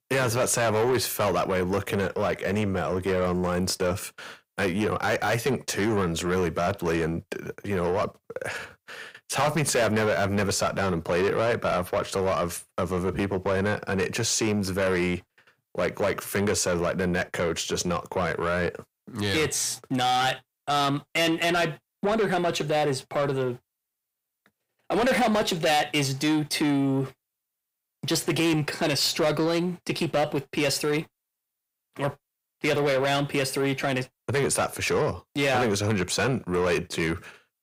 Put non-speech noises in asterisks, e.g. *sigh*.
yeah as i was about to say i've always felt that way looking at like any metal gear online stuff i you know i i think two runs really badly and you know a lot... *laughs* it's hard for me to say i've never i've never sat down and played it right but i've watched a lot of, of other people playing it and it just seems very like like finger said like the net code's just not quite right yeah. it's not um and and i wonder how much of that is part of the i wonder how much of that is due to just the game kind of struggling to keep up with PS3 or the other way around PS3 trying to I think it's that for sure. Yeah. I think it's 100% related to